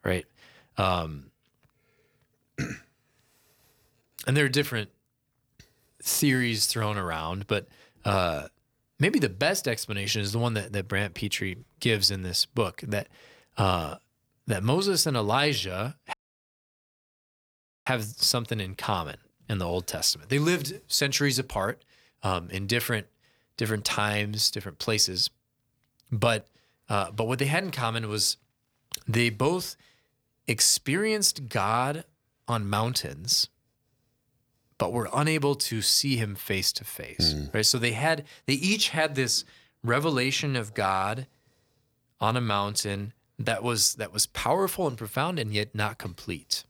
Right. Um And there are different theories thrown around, but uh Maybe the best explanation is the one that, that Brant Petrie gives in this book that uh, that Moses and Elijah have something in common in the Old Testament. They lived centuries apart um, in different different times, different places, but uh, but what they had in common was they both experienced God on mountains, but were unable to see Him face to face. Right? So they had they each had this. Revelation of God on a mountain that was that was powerful and profound and yet not complete.